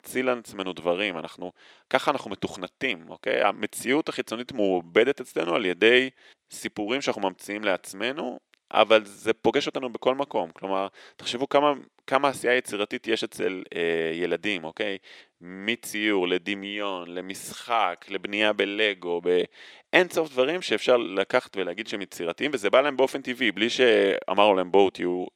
לעצמנו דברים. אנחנו, ככה אנחנו מתוכנתים, אוקיי? המציאות החיצונית מועבדת אצלנו על ידי סיפורים שאנחנו ממציאים לעצמנו. אבל זה פוגש אותנו בכל מקום, כלומר, תחשבו כמה, כמה עשייה יצירתית יש אצל אה, ילדים, אוקיי? מציור, לדמיון, למשחק, לבנייה בלגו, אין באינסוף דברים שאפשר לקחת ולהגיד שהם יצירתיים, וזה בא להם באופן טבעי, בלי שאמרנו להם בואו תהיו